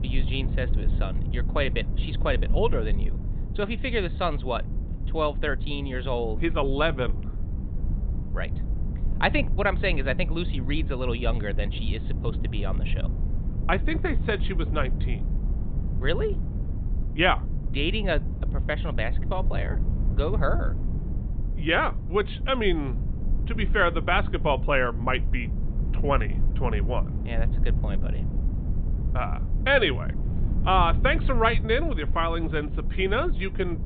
Eugene says to his son you're quite a bit she's quite a bit older than you. So if you figure the son's what 12 13 years old He's 11. Right. I think what I'm saying is I think Lucy reads a little younger than she is supposed to be on the show. I think they said she was 19. Really? Yeah. Dating a, a professional basketball player? Go her. Yeah, which I mean, to be fair, the basketball player might be 20, 21. Yeah, that's a good point, buddy. Uh, anyway. Uh, thanks for writing in with your filings and subpoenas. You can